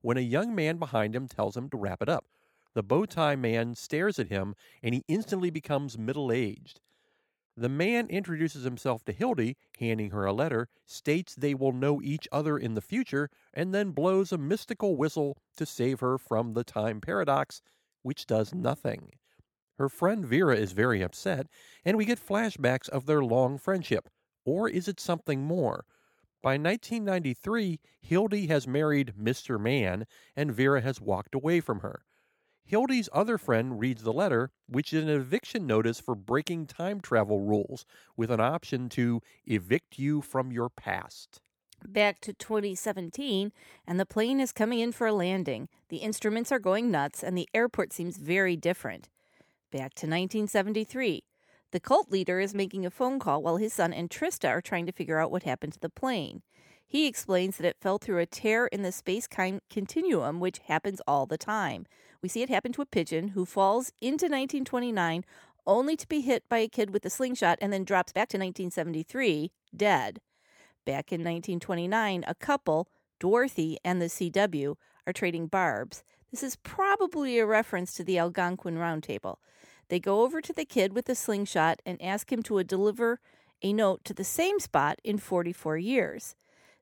when a young man behind him tells him to wrap it up. The bow tie man stares at him and he instantly becomes middle-aged. The man introduces himself to Hildy, handing her a letter, states they will know each other in the future, and then blows a mystical whistle to save her from the time paradox, which does nothing. Her friend Vera is very upset, and we get flashbacks of their long friendship. Or is it something more? By 1993, Hildy has married Mr. Man, and Vera has walked away from her. Hildy's other friend reads the letter, which is an eviction notice for breaking time travel rules, with an option to evict you from your past. Back to 2017, and the plane is coming in for a landing. The instruments are going nuts, and the airport seems very different. Back to 1973, the cult leader is making a phone call while his son and Trista are trying to figure out what happened to the plane. He explains that it fell through a tear in the space com- continuum, which happens all the time. We see it happen to a pigeon who falls into 1929 only to be hit by a kid with a slingshot and then drops back to 1973 dead. Back in 1929, a couple, Dorothy and the CW, are trading barbs. This is probably a reference to the Algonquin Round Table. They go over to the kid with the slingshot and ask him to deliver a note to the same spot in 44 years.